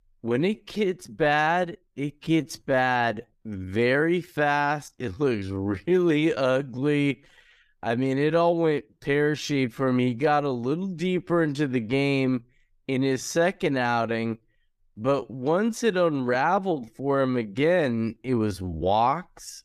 when it gets bad, it gets bad very fast. It looks really ugly. I mean, it all went pear-shaped for him. He got a little deeper into the game in his second outing, but once it unraveled for him again, it was walks,